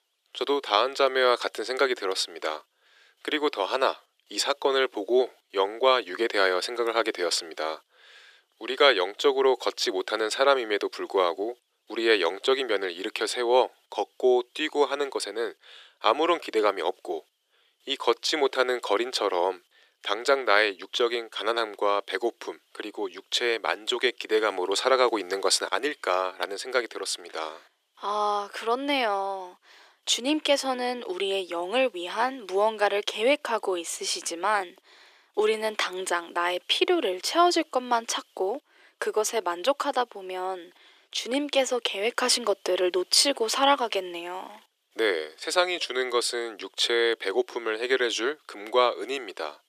저도 다한 자매와 같은 생각이 들었습니다. 그리고 더 하나, 이 사건을 보고 0과 6에 대하여 생각을 하게 되었습니다. 우리가 영적으로 걷지 못하는 사람임에도 불구하고 우리의 영적인 면을 일으켜 세워 걷고 뛰고 하는 것에는 아무런 기대감이 없고 이 걷지 못하는 거린처럼 당장 나의 육적인 가난함과 배고픔, 그리고 육체의 만족의 기대감으로 살아가고 있는 것은 아닐까라는 생각이 들었습니다. 아, 그렇네요. 주님께서는 우리의 영을 위한 무언가를 계획하고 있으시지만, 우리는 당장 나의 필요를 채워줄 것만 찾고, 그것에 만족하다 보면 주님께서 계획하신 것들을 놓치고 살아가겠네요. 네, 세상이 주는 것은 육체의 배고픔을 해결해줄 금과 은입니다.